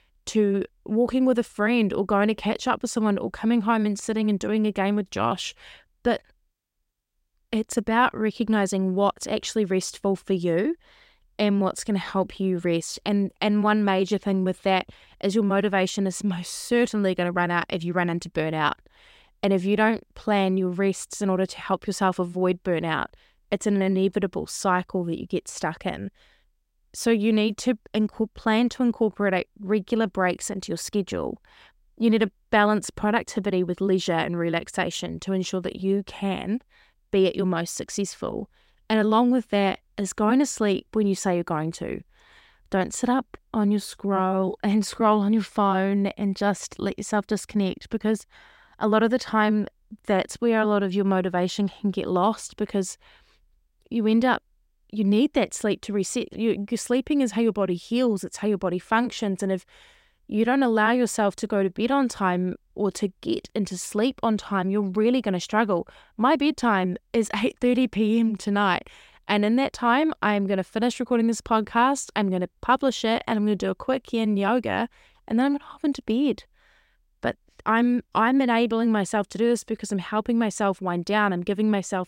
to walking with a friend or going to catch up with someone or coming home and sitting and doing a game with Josh. But it's about recognising what's actually restful for you and what's going to help you rest. and And one major thing with that is your motivation is most certainly going to run out if you run into burnout. And if you don't plan your rests in order to help yourself avoid burnout, it's an inevitable cycle that you get stuck in. So you need to inc- plan to incorporate regular breaks into your schedule you need to balance productivity with leisure and relaxation to ensure that you can be at your most successful and along with that is going to sleep when you say you're going to don't sit up on your scroll and scroll on your phone and just let yourself disconnect because a lot of the time that's where a lot of your motivation can get lost because you end up you need that sleep to reset you, your sleeping is how your body heals it's how your body functions and if you don't allow yourself to go to bed on time or to get into sleep on time. You're really gonna struggle. My bedtime is eight thirty PM tonight. And in that time I'm gonna finish recording this podcast. I'm gonna publish it and I'm gonna do a quick yin yoga and then I'm gonna hop into bed. But I'm I'm enabling myself to do this because I'm helping myself wind down. I'm giving